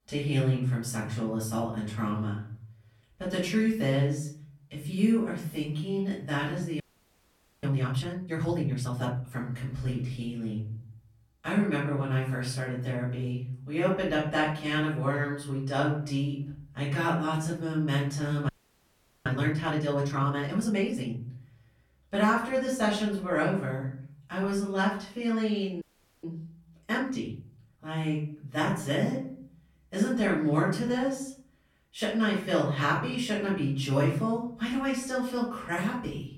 to healing from sexual assault and trauma. But the truth is, if you are thinking that is the only option, you're holding yourself up from complete healing. I remember when I first started therapy. We opened up that can of worms. We dug deep. I got lots of momentum. I learned how to deal with trauma. It was amazing. But after the sessions were over, I was left feeling empty. Like, that's it? Isn't there more to this? Shouldn't I feel happy? Shouldn't I be joyful? Why do I still feel crappy?